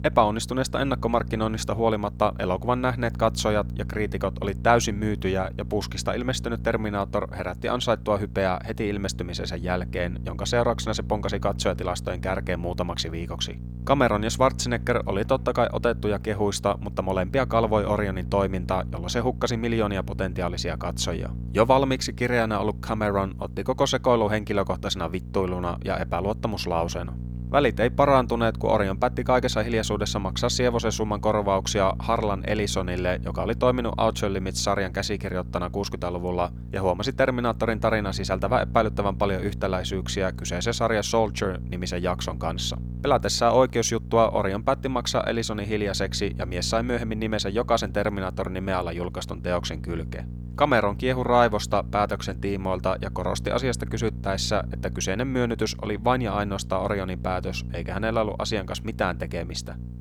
Epäonnistuneesta ennakkomarkkinoinnista huolimatta elokuvan nähneet katsojat ja kriitikot oli täysin myytyjä ja puskista ilmestynyt Terminator herätti ansaittua hypeää heti ilmestymisensä jälkeen, jonka seurauksena se ponkasi katsojatilastojen kärkeen muutamaksi viikoksi. Cameron ja Schwarzenegger oli totta kai otettuja kehuista, mutta molempia kalvoi Orionin toiminta, jolloin se hukkasi miljoonia potentiaalisia katsojia. Jo valmiiksi kirjana ollut Cameron otti koko sekoilu henkilökohtaisena vittuiluna ja epäluottamuslausena. Välit ei parantuneet, kun Orion päätti kaikessa hiljaisuudessa maksaa sievosen summan korvauksia Harlan Ellisonille, joka oli toiminut Outer Limits-sarjan käsikirjoittana 60-luvulla ja huomasi Terminaattorin tarina sisältävä epäilyttävän paljon yhtäläisyyksiä kyseisen sarja Soldier-nimisen jakson kanssa. Pelätessään oikeusjuttua Orion päätti maksaa Ellisonin hiljaiseksi ja mies sai myöhemmin nimensä jokaisen Terminaattorin nimeällä julkaistun teoksen kylkeen. Cameron kiehu raivosta päätöksen tiimoilta ja korosti asiasta kysyttäessä, että kyseinen myönnytys oli vain ja ainoastaan Orionin päätös, eikä hänellä ollut asian kanssa mitään tekemistä.